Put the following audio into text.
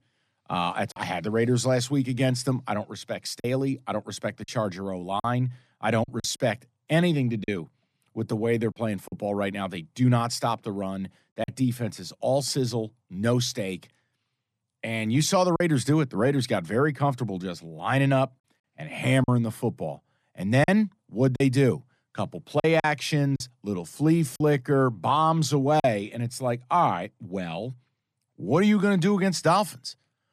uh, i had the raiders last week against them i don't respect staley i don't respect the charger o line i don't respect anything to do with the way they're playing football right now they do not stop the run that defense is all sizzle no stake. and you saw the raiders do it the raiders got very comfortable just lining up and hammering the football and then what'd they do Couple play actions, little flea flicker, bombs away. And it's like, all right, well, what are you going to do against Dolphins?